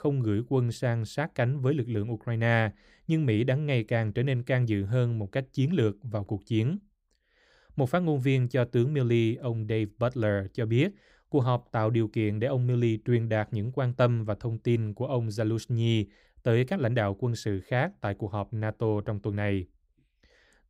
gửi quân sang sát cánh với lực lượng Ukraine, nhưng Mỹ đang ngày càng trở nên can dự hơn một cách chiến lược vào cuộc chiến. Một phát ngôn viên cho tướng Milley, ông Dave Butler cho biết cuộc họp tạo điều kiện để ông Milley truyền đạt những quan tâm và thông tin của ông Zaluzhny tới các lãnh đạo quân sự khác tại cuộc họp NATO trong tuần này.